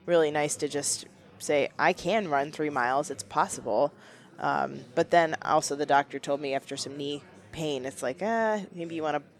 Really nice to just say, I can run three miles. it's possible, um, but then also the doctor told me, after some knee pain, it's like, Uh, eh, maybe you wanna